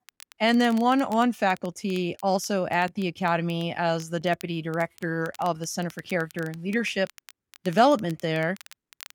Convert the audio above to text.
and then one on faculty also at the Academy as the deputy director of the Center for Character and Leadership Development there.